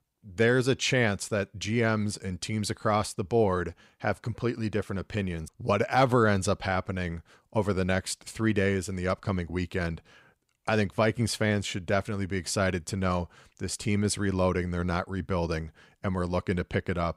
there's a chance that GMs and teams across the board have completely different opinions. Whatever ends up happening over the next three days and the upcoming weekend. I think Vikings fans should definitely be excited to know this team is reloading. They're not rebuilding, and we're looking to pick it